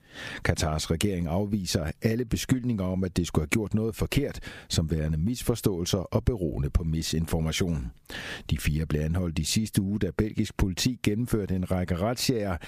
Katars regering afviser alle beskyldninger om, at det skulle have gjort noget forkert, som værende misforståelser og berående på misinformation. De fire blev anholdt i sidste uge, da belgisk politik gennemførte en række retssager